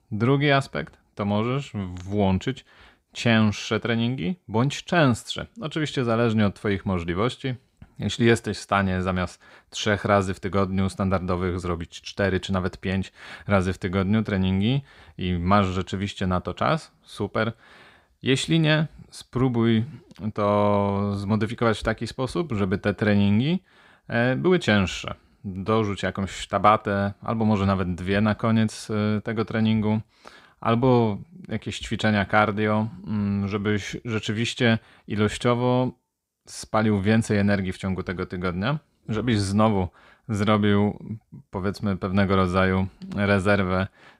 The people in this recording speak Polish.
Drugi aspekt to możesz włączyć. Cięższe treningi bądź częstsze, oczywiście, zależnie od Twoich możliwości. Jeśli jesteś w stanie zamiast trzech razy w tygodniu standardowych, zrobić cztery czy nawet pięć razy w tygodniu treningi i masz rzeczywiście na to czas, super. Jeśli nie, spróbuj to zmodyfikować w taki sposób, żeby te treningi były cięższe dorzuć jakąś tabatę albo może nawet dwie na koniec tego treningu. Albo jakieś ćwiczenia cardio, żebyś rzeczywiście ilościowo spalił więcej energii w ciągu tego tygodnia, żebyś znowu zrobił powiedzmy pewnego rodzaju rezerwę